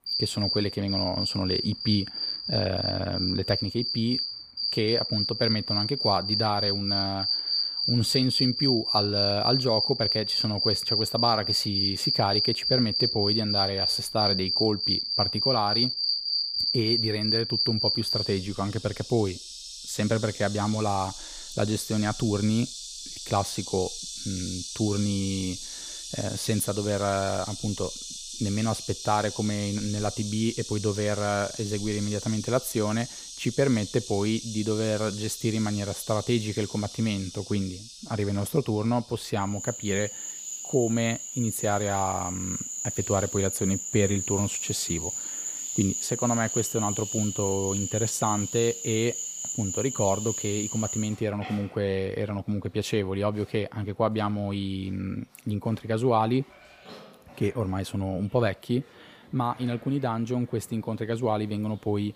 che sono quelle che vengono, sono le IP, eh, le tecniche IP. Che appunto permettono anche qua di dare un, un senso in più al, al gioco, perché c'è quest- cioè questa barra che si, si carica e ci permette poi di andare a sestare dei colpi particolari e di rendere tutto un po' più strategico. Anche perché poi, sempre perché abbiamo la, la gestione a turni, il classico mh, turni eh, senza dover eh, appunto. Nemmeno aspettare come nella TB e poi dover eseguire immediatamente l'azione ci permette poi di dover gestire in maniera strategica il combattimento. Quindi arriva il nostro turno, possiamo capire come iniziare a effettuare poi le azioni per il turno successivo. Quindi, secondo me, questo è un altro punto interessante. E appunto ricordo che i combattimenti erano comunque, erano comunque piacevoli, ovvio che anche qua abbiamo i, gli incontri casuali che ormai sono un po' vecchi, ma in alcuni dungeon questi incontri casuali vengono poi